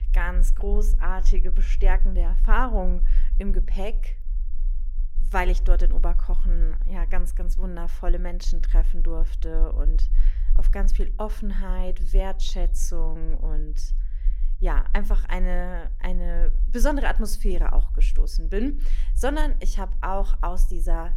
ganz großartige, bestärkende Erfahrung im Gepäck, weil ich dort in Oberkochen ja ganz, ganz wundervolle Menschen treffen durfte und auf ganz viel Offenheit, Wertschätzung und ja, einfach eine, eine besondere Atmosphäre auch gestoßen bin, sondern ich habe auch aus dieser